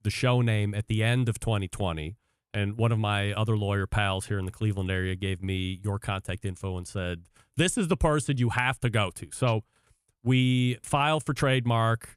the show name at the end of 2020 and one of my other lawyer pals here in the cleveland area gave me your contact info and said this is the person you have to go to so we file for trademark